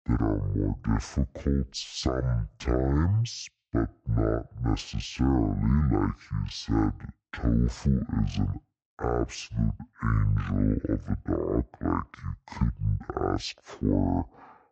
that are more difficult sometimes but not necessarily like you said tofu is an absolute angel of a dog like you couldn't ask for